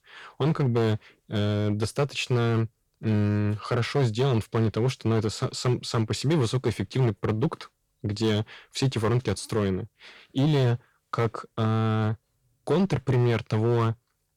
он как бы достаточно хорошо сделан в плане того, что ну, это сам сам по себе высокоэффективный продукт, где все эти воронки отстроены. Или как а, контрпример того,